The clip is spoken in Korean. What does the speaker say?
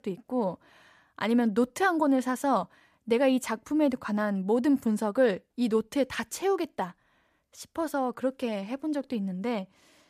있고, 아니면 노트 한 권을 사서 내가 이 작품에 관한 모든 분석을 이 노트에 다 채우겠다 싶어서 그렇게 해본 적도 있는데,